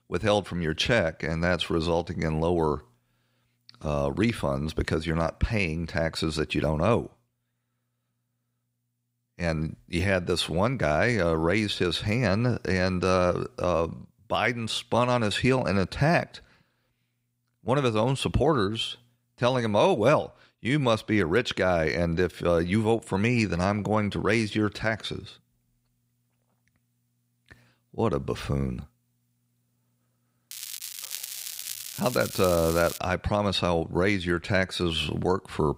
withheld from your check, and that's resulting in lower uh, refunds because you're not paying taxes that you don't owe. And he had this one guy uh, raise his hand and uh, uh, Biden spun on his heel and attacked one of his own supporters telling him, "Oh well, you must be a rich guy, and if uh, you vote for me, then I'm going to raise your taxes." What a buffoon how that uh that I promise I'll raise your taxes work for